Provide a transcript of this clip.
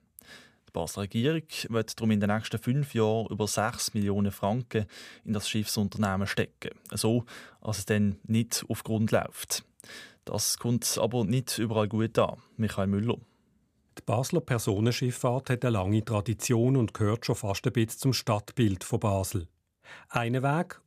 Die Basler Regierung wird drum in den nächsten fünf Jahren über sechs Millionen Franken in das Schiffsunternehmen stecken, so, als es denn nicht auf Grund läuft. Das kommt aber nicht überall gut an. Michael Müller die Basler Personenschifffahrt hat eine lange Tradition und gehört schon fast ein bisschen zum Stadtbild von Basel. Einen Weg,